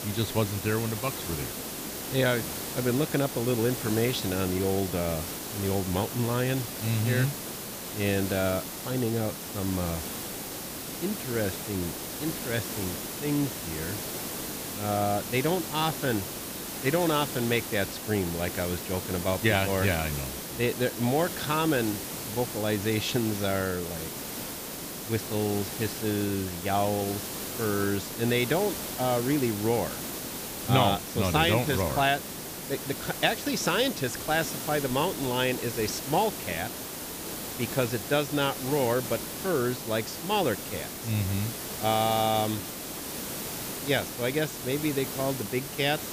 he just wasn't there when the bucks were there. Hey, I, so. I've been looking up a little information on the old uh, on the old mountain lion mm-hmm. here and uh, finding out some uh, interesting interesting things here uh, they don't often they don't often make that scream like i was joking about yeah, before yeah i know yeah. They, more common vocalizations are like whistles hisses yowls purrs and they don't uh, really roar no uh, so no, scientists they don't roar. Cla- the, the, the, actually scientists classify the mountain lion as a small cat because it does not roar but purrs like smaller cats. Mm-hmm. Um, yeah, so I guess maybe they called the big cats